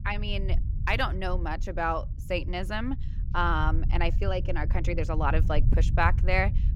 i mean i don't know much about satanism um, and i feel like in our country there's a lot of like pushback there